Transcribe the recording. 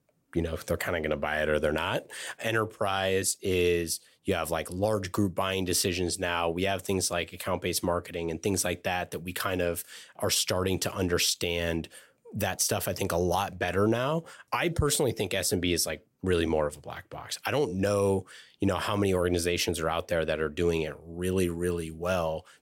you know, they're kind of gonna buy it or they're not. Enterprise is you have like large group buying decisions now. We have things like account-based marketing and things like that that we kind of are starting to understand that stuff, I think a lot better now. I personally think SMB is like really more of a black box. I don't know, you know, how many organizations are out there that are doing it really, really well